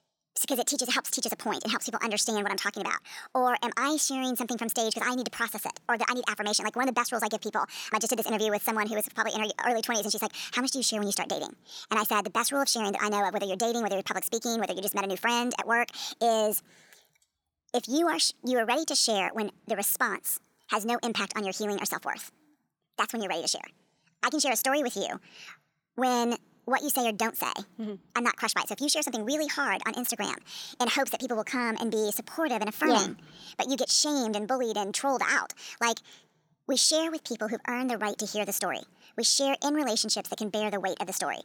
because it teaches it helps teaches a point it helps people understand what i'm talking about or am i sharing something from stage because i need to process it or that i need affirmation like one of the best rules i give people i just did this interview with someone who was probably in her early 20s and she's like how much do you share when you start dating and i said the best rule of sharing that i know of whether you're dating whether you're public speaking whether you just met a new friend at work is if you are you are ready to share when the response has no impact on your healing or self worth. That's when you're ready to share. I can share a story with you when what you say or don't say, mm-hmm. I'm not crushed by it. So if you share something really hard on Instagram in hopes that people will come and be supportive and affirming, yeah. but you get shamed and bullied and trolled out, like we share with people who've earned the right to hear the story. We share in relationships that can bear the weight of the story.